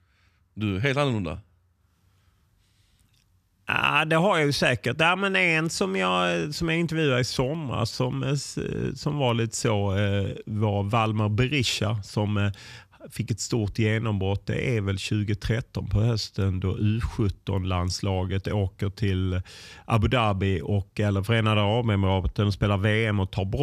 du är helt annorlunda? Ja, det har jag ju säkert. Ja, en som jag, som jag intervjuade i sommar som, som var lite så, var Valmar Berisha. Fick ett stort genombrott, det är väl 2013 på hösten då U17-landslaget åker till Abu Dhabi och, eller Förenade Arabemiraten och spelar VM och tar